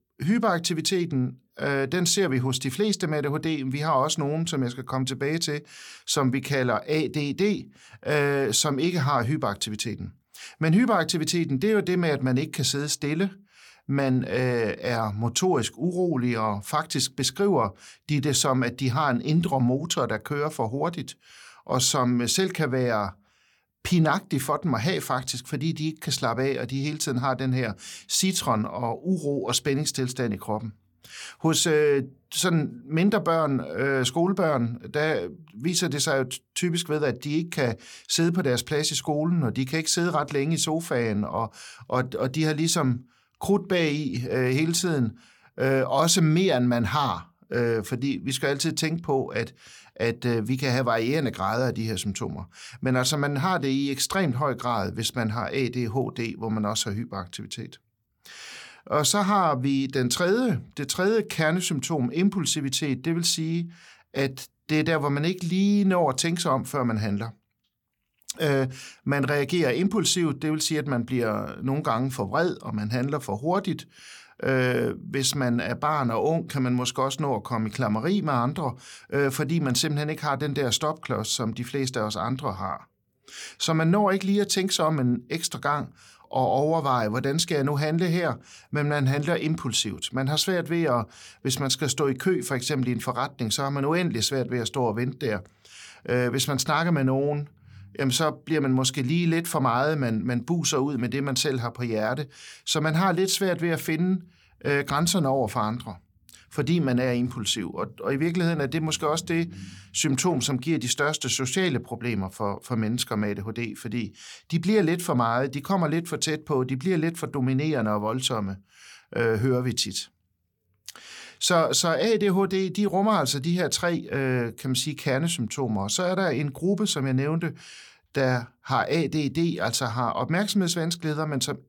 hyperaktiviteten, den ser vi hos de fleste med ADHD. Vi har også nogen, som jeg skal komme tilbage til, som vi kalder ADD, som ikke har hyperaktiviteten. Men hyperaktiviteten, det er jo det med, at man ikke kan sidde stille. Man er motorisk urolig og faktisk beskriver de det som, at de har en indre motor, der kører for hurtigt og som selv kan være pinagtig for dem at have faktisk, fordi de ikke kan slappe af, og de hele tiden har den her citron og uro og spændingstilstand i kroppen. Hos øh, sådan mindre børn, øh, skolebørn, der viser det sig jo typisk ved, at de ikke kan sidde på deres plads i skolen, og de kan ikke sidde ret længe i sofaen, og, og, og de har ligesom krudt bag i øh, hele tiden, øh, også mere end man har fordi vi skal altid tænke på, at, at vi kan have varierende grader af de her symptomer. Men altså, man har det i ekstremt høj grad, hvis man har ADHD, hvor man også har hyperaktivitet. Og så har vi den tredje, det tredje kernesymptom, impulsivitet. Det vil sige, at det er der, hvor man ikke lige når at tænke sig om, før man handler. Man reagerer impulsivt, det vil sige, at man bliver nogle gange for vred, og man handler for hurtigt hvis man er barn og ung, kan man måske også nå at komme i klammeri med andre, fordi man simpelthen ikke har den der stopklods, som de fleste af os andre har. Så man når ikke lige at tænke sig om en ekstra gang og overveje, hvordan skal jeg nu handle her, men man handler impulsivt. Man har svært ved at, hvis man skal stå i kø, for eksempel i en forretning, så har man uendelig svært ved at stå og vente der. Hvis man snakker med nogen, Jamen, så bliver man måske lige lidt for meget, man man buser ud med det man selv har på hjerte, så man har lidt svært ved at finde øh, grænserne over for andre, fordi man er impulsiv og, og i virkeligheden er det måske også det mm. symptom, som giver de største sociale problemer for for mennesker med ADHD, fordi de bliver lidt for meget, de kommer lidt for tæt på, de bliver lidt for dominerende og voldsomme, øh, hører vi tit. Så ADHD, de rummer altså de her tre, kan man sige kernesymptomer. så er der en gruppe som jeg nævnte, der har ADD, altså har opmærksomhedsvanskeligheder, men som